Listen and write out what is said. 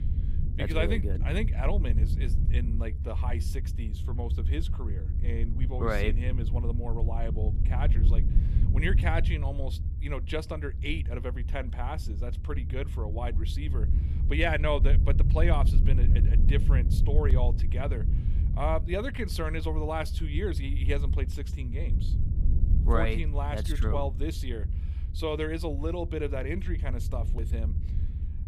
because I really think good. I think Edelman is, is in like the high sixties for most of his career, and we've always right. seen him as one of the more reliable catchers. Like when you are catching almost you know just under eight out of every ten passes, that's pretty good for a wide receiver. But yeah, no, the, but the playoffs has been a, a different story altogether. Uh, the other concern is over the last two years he he hasn't played sixteen games, fourteen right. last that's year, true. twelve this year. So there is a little bit of that injury kind of stuff with him.